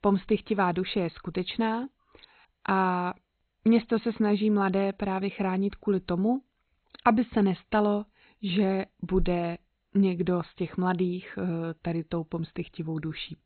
pomstychtivá duše je skutečná a město se snaží mladé právě chránit kvůli tomu, aby se nestalo, že bude někdo z těch mladých tady tou pomstychtivou duší